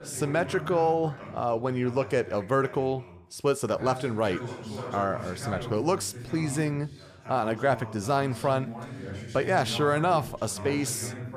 symmetrical uh, when you look at a vertical split so that left and right are, are symmetrical. It looks pleasing uh, on a graphic design front. But yeah, sure enough, a space